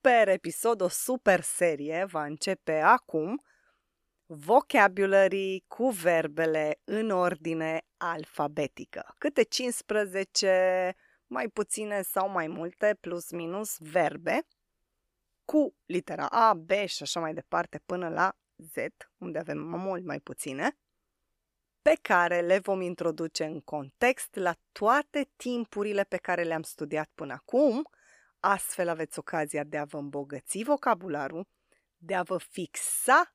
episod o super serie, va începe acum vocabulary cu verbele în ordine alfabetică. Câte 15, mai puține sau mai multe plus minus verbe. Cu litera A, B și așa mai departe, până la Z, unde avem mult mai puține, pe care le vom introduce în context la toate timpurile pe care le-am studiat până acum. Astfel aveți ocazia de a vă îmbogăți vocabularul, de a vă fixa